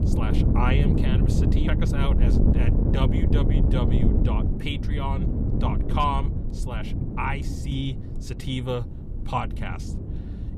slash i am cannabis sativa check us out as at www.patreon.com slash I see Sativa podcast.